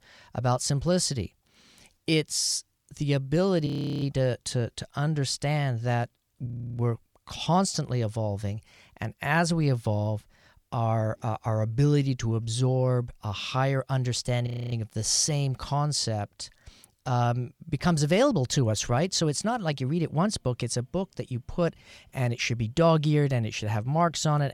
about simplicity. It's the ability to, to, to understand that we're constantly evolving. And as we evolve our, uh, our ability to absorb a higher understanding of the same concept um, becomes available to us right so it's not like you read it once book it's a book that you put and it should be dog eared and it should have marks on it